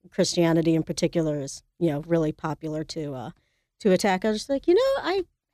christianity in particular is you know really popular to uh to attack i was just like you know i